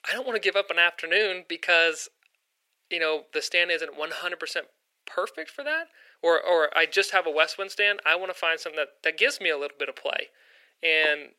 I don't want to give up an afternoon because, you know, the stand isn't 100% perfect for that, or, or I just have a West wind stand. I want to find something that, that gives me a little bit of play. And